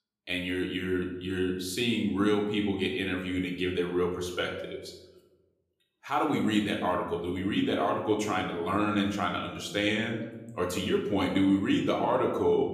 and you're you're you're seeing real people get interviewed and give their real perspectives, how do we read that article? Do we read that article trying to learn and trying to understand, or to your point, do we read the article